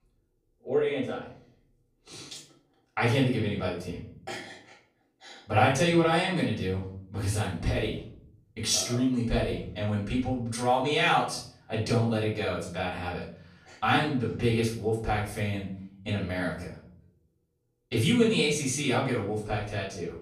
Or anti? I can't think of any by the team. but I tell you what I am going to do because I'm petty, extremely Uh-oh. petty. And when people draw me out, I don't let it go. It's a bad habit. I'm the biggest Wolfpack fan. In America. If you win the ACC, I'll get a Wolfpack tattoo.